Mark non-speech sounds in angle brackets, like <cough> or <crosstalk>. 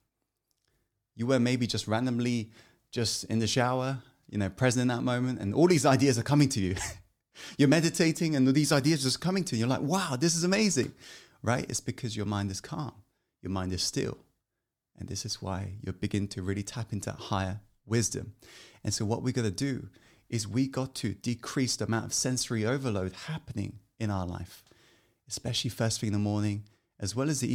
You were maybe just randomly just in the shower, you know, present in that moment, and all these ideas are coming to you. <laughs> You're meditating and these ideas are just coming to you. You're like, "Wow, this is amazing." Right? It's because your mind is calm. Your mind is still. And this is why you begin to really tap into higher wisdom. And so what we got to do is we got to decrease the amount of sensory overload happening in our life, especially first thing in the morning as well as the